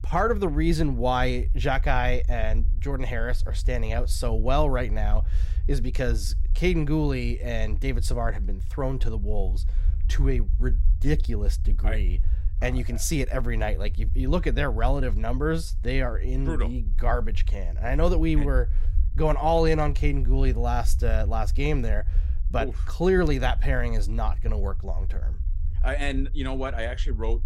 Part of the reason why Jack I and Jordan Harris are standing out so well right now is because Caden Gouley and David Savard have been thrown to the wolves to a ridiculous degree, I and like you can that. see it every night. Like you, you look at their relative numbers, they are in Brutal. the garbage can. I know that we I were going all in on Caden Gouley the last uh, last game there, but Oof. clearly that pairing is not going to work long term. I, and you know what? I actually wrote